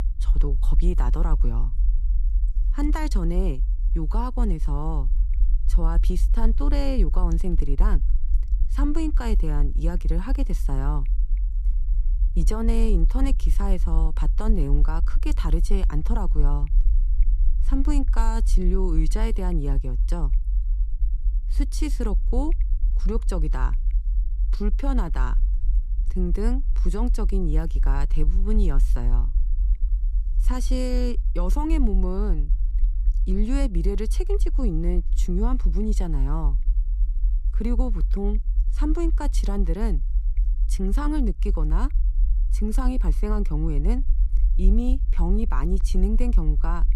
저도 겁이 나더라고요. 한달 전에 요가학원에서 저와 비슷한 또래의 요가원생들이랑 산부인과에 대한 이야기를 하게 됐어요. 이전에 인터넷 기사에서 봤던 내용과 크게 다르지 않더라고요. 산부인과 진료 의자에 대한 이야기였죠. 수치스럽고 굴욕적이다, 불편하다 등등 부정적인 이야기가 대부분이었어요. 사실 여성의 몸은 인류의 미래를 책임지고 있는 중요한 부분이잖아요. 그리고 보통 산부인과 질환들은 증상을 느끼거나 증상이 발생한 경우에는 이미 병이 많이 진행된 경우가